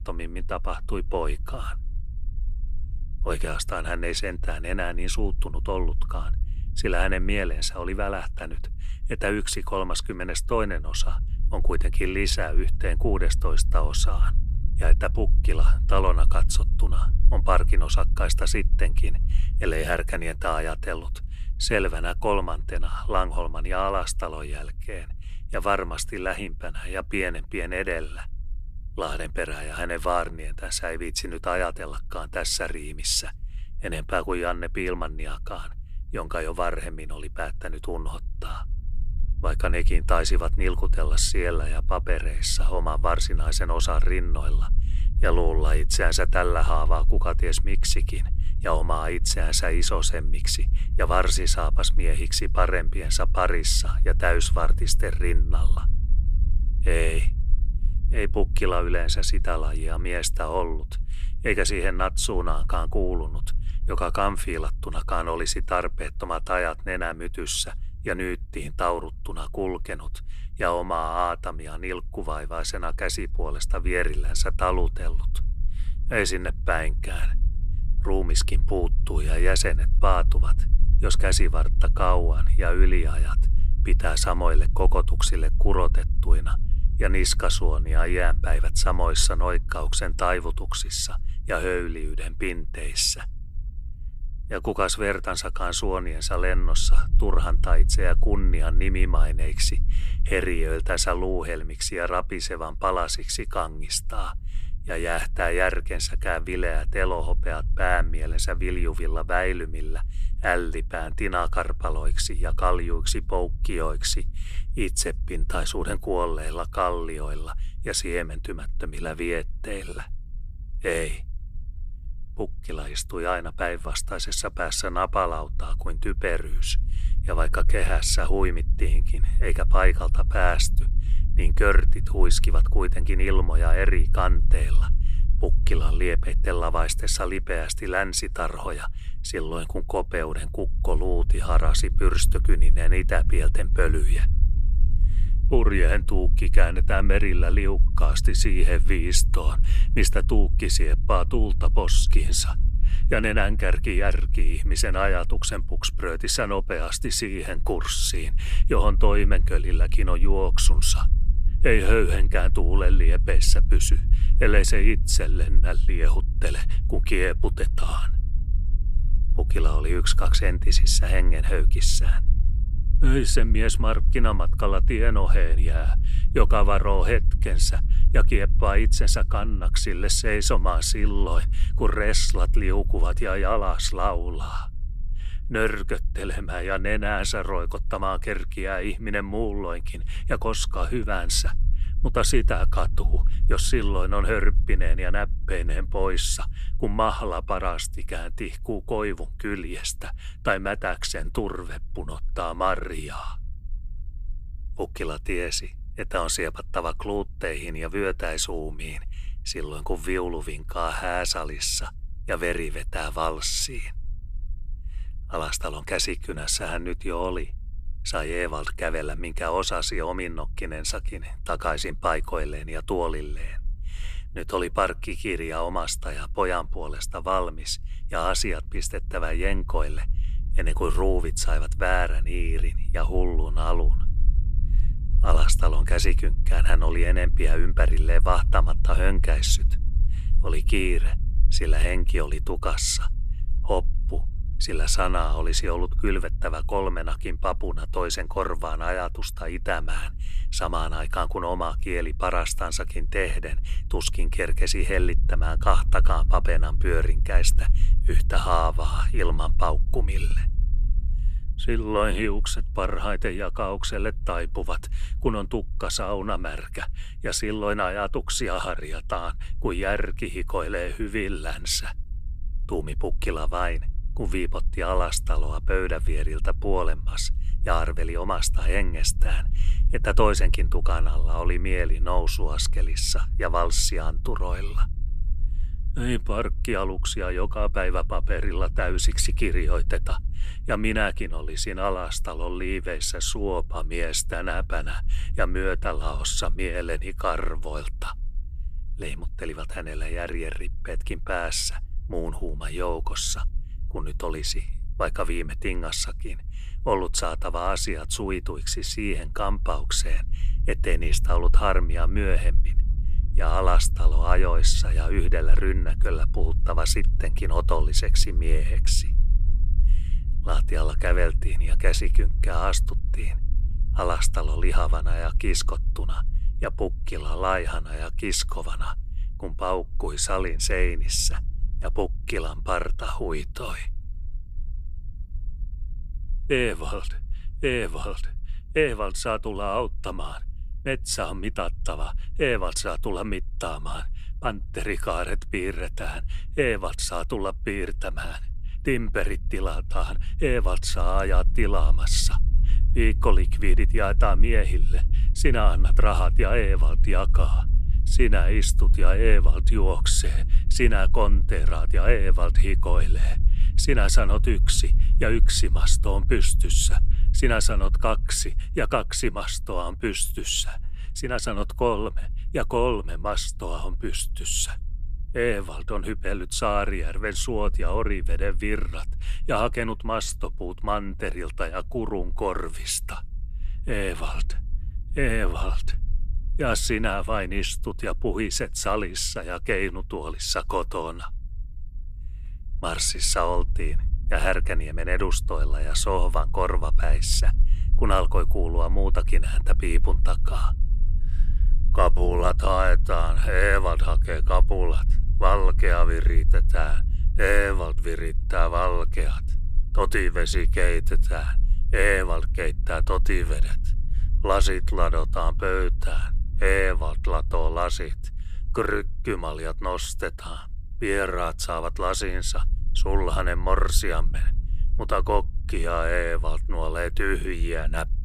tapahtui poikaan. Oikeastaan hän ei sentään enää niin suuttunut ollutkaan, sillä hänen mieleensä oli välähtänyt, että yksi kolmaskymmenes toinen osa on kuitenkin lisää yhteen kuudestoista osaan, ja että pukkila talona katsottuna on parkin osakkaista sittenkin, ellei härkänientä ajatellut, selvänä kolmantena Langholman ja Alastalon jälkeen, ja varmasti lähimpänä ja pienempien edellä, Lahden perää ja hänen varnien tässä ei vitsinyt ajatellakaan tässä riimissä, enempää kuin Janne Pilmanniakaan, jonka jo varhemmin oli päättänyt unhottaa. Vaikka nekin taisivat nilkutella siellä ja papereissa oman varsinaisen osan rinnoilla ja luulla itseänsä tällä haavaa kuka ties miksikin ja omaa itseänsä isosemmiksi ja varsisaapas miehiksi parempiensa parissa ja täysvartisten rinnalla. Ei, ei pukkila yleensä sitä lajia miestä ollut, eikä siihen Natsunaankaan kuulunut, joka kamfiilattunakaan olisi tarpeettomat ajat nenämytyssä ja nyyttiin tauruttuna kulkenut ja omaa aatamiaan ilkkuvaivaisena käsipuolesta vierillänsä talutellut. Ei sinne päinkään. Ruumiskin puuttuu ja jäsenet paatuvat, jos käsivartta kauan ja yliajat pitää samoille kokotuksille kurotettuina, ja niskasuonia jäänpäivät samoissa noikkauksen taivutuksissa ja höyliyden pinteissä. Ja kukas vertansakaan suoniensa lennossa turhan taitse ja kunnian nimimaineiksi, heriöiltänsä luuhelmiksi ja rapisevan palasiksi kangistaa – ja jähtää järkensäkään vileä telohopeat päämielensä viljuvilla väilymillä ällipään tinakarpaloiksi ja kaljuiksi poukkioiksi itsepintaisuuden kuolleilla kallioilla ja siementymättömillä vietteillä. Ei. Pukkila istui aina päinvastaisessa päässä napalautaa kuin typeryys, ja vaikka kehässä huimittiinkin eikä paikalta päästy, niin körtit huiskivat kuitenkin ilmoja eri kanteilla. Pukkilan liepeitten lavaistessa lipeästi länsitarhoja, silloin kun kopeuden kukko luuti harasi pyrstökyninen itäpielten pölyjä. Purjehen tuukki käännetään merillä liukkaasti siihen viistoon, mistä tuukki sieppaa tulta poskiinsa. Ja nenän kärki järki ihmisen ajatuksen pukspröötissä nopeasti siihen kurssiin, johon toimenkölilläkin on juoksunsa, ei höyhenkään tuulen liepeissä pysy, ellei se itse lennä liehuttele, kun kieputetaan. Pukila oli yksi-kaksi entisissä hengen höykissään. mies markkinamatkalla tien jää, joka varoo hetkensä ja kieppaa itsensä kannaksille seisomaan silloin, kun reslat liukuvat ja jalas laulaa. Nörköttelemään ja nenäänsä roikottamaan kerkiää ihminen muulloinkin ja koskaa hyvänsä, mutta sitä katuu, jos silloin on hörppineen ja näppeineen poissa, kun mahla parastikään tihkuu koivun kyljestä tai mätäksen turve punottaa marjaa. Pukkila tiesi, että on siepattava kluutteihin ja vyötäisuumiin silloin kun viuluvinkaa hääsalissa ja veri vetää valssiin. Alastalon käsikynässä hän nyt jo oli. Sai evalt kävellä minkä osasi ominnokkinensakin takaisin paikoilleen ja tuolilleen. Nyt oli parkkikirja omasta ja pojan puolesta valmis ja asiat pistettävä jenkoille ennen kuin ruuvit saivat väärän iirin ja hullun alun. Alastalon käsikynkkään hän oli enempiä ympärilleen vahtamatta hönkäissyt. Oli kiire, sillä henki oli tukassa. Hop, sillä sanaa olisi ollut kylvettävä kolmenakin papuna toisen korvaan ajatusta itämään, samaan aikaan kun oma kieli parastansakin tehden tuskin kerkesi hellittämään kahtakaan papenan pyörinkäistä yhtä haavaa ilman paukkumille. Silloin hiukset parhaiten jakaukselle taipuvat, kun on tukka sauna ja silloin ajatuksia harjataan, kun järki hikoilee hyvillänsä. Tuumi pukkila vain, kun viipotti alastaloa pöydän vieriltä puolemmas ja arveli omasta hengestään, että toisenkin tukan alla oli mieli nousuaskelissa ja valssiaan turoilla. Ei parkkialuksia joka päivä paperilla täysiksi kirjoiteta, ja minäkin olisin alastalon liiveissä miestä näpänä ja myötälaossa mieleni karvoilta. Leimuttelivat hänellä järjenrippeetkin päässä muun huuma joukossa, kun nyt olisi, vaikka viime tingassakin, ollut saatava asiat suituiksi siihen kampaukseen, ettei niistä ollut harmia myöhemmin, ja alastalo ajoissa ja yhdellä rynnäköllä puhuttava sittenkin otolliseksi mieheksi. Laatialla käveltiin ja käsikynkkää astuttiin, alastalo lihavana ja kiskottuna ja pukkilla laihana ja kiskovana, kun paukkui salin seinissä, ja pukkilan parta huitoi. Evald, Evald, Evald saa tulla auttamaan. Metsä on mitattava, Evald saa tulla mittaamaan. Pantterikaaret piirretään, Evald saa tulla piirtämään. Timperit tilataan, Evald saa ajaa tilaamassa. Viikkolikviidit jaetaan miehille, sinä annat rahat ja Evald jakaa. Sinä istut ja Eevalt juoksee, sinä konteraat ja Eevalt hikoilee. Sinä sanot yksi ja yksi masto on pystyssä. Sinä sanot kaksi ja kaksi mastoa on pystyssä. Sinä sanot kolme ja kolme mastoa on pystyssä. Eevalt on hypellyt Saarijärven suot ja oriveden virrat ja hakenut mastopuut manterilta ja kurun korvista. Eevalt, Eevalt. Ja sinä vain istut ja puhiset salissa ja keinutuolissa kotona. Marsissa oltiin ja Härkäniemen edustoilla ja sohvan korvapäissä, kun alkoi kuulua muutakin ääntä piipun takaa. Kapulat haetaan, Eevald hakee kapulat, valkea viritetään, Eevald virittää valkeat, totivesi keitetään, Eevald keittää totivedet, lasit ladotaan pöytään. Eevalt latoo lasit, krykkymaljat nostetaan, vieraat saavat lasinsa, sulhanen morsiamme, mutta kokkia Eevalt nuolee tyhjiä